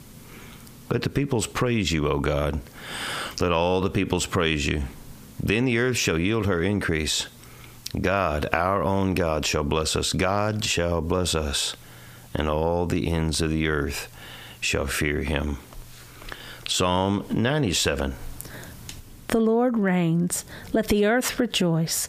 Let the peoples praise you, O God. Let all the peoples praise you. Then the earth shall yield her increase. God, our own God, shall bless us. God shall bless us, and all the ends of the earth shall fear him. Psalm 97. The Lord reigns. Let the earth rejoice.